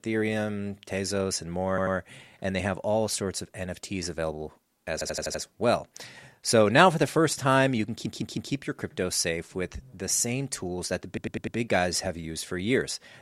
Tezos, and more. And they have all sorts of NFTs available as well. So now, for the first time, you can keep your crypto safe with the same tools that the big guys have used for years.